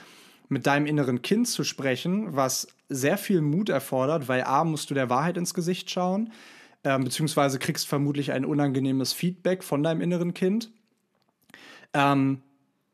mit deinem inneren Kind zu sprechen, was sehr viel Mut erfordert, weil A musst du der Wahrheit ins Gesicht schauen, ähm, beziehungsweise kriegst vermutlich ein unangenehmes Feedback von deinem inneren Kind. Ähm,